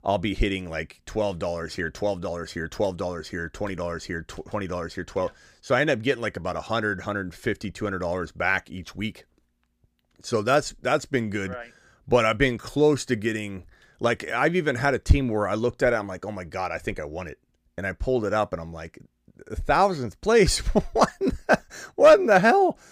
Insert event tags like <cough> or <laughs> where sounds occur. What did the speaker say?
i'll be hitting like $12 here $12 here $12 here $20 here $20 here 12 so i end up getting like about $100 $150 $200 back each week so that's that's been good right. but i've been close to getting like i've even had a team where i looked at it i'm like oh my god i think i won it and i pulled it up and i'm like thousandth place <laughs> what, in the, what in the hell